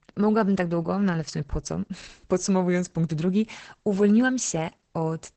Mogłabym tak długo, no ale w sumie po co? Podsumowując punkt drugi, uwolniłam się od